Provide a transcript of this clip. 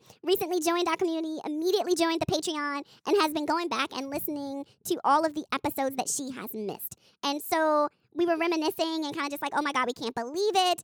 recently joined our community, immediately joined the Patreon, and has been going back and listening to all of the episodes that she has missed. And so, we were reminiscing and kind of just like, oh my God, we can't believe it.